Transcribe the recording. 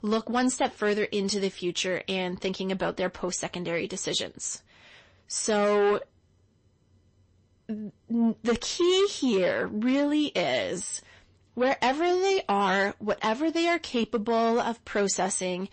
look one step further into the future and thinking about their post secondary decisions. So, the key here really is wherever they are, whatever they are capable of processing,